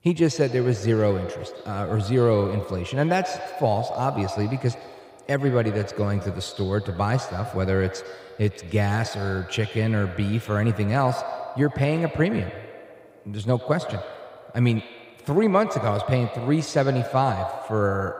He just said there was zero interest uh, or zero inflation. And that's false, obviously, because everybody that's going to the store to buy stuff whether it's, it's gas or chicken or beef or anything else you're paying a premium there's no question i mean three months ago i was paying 375 for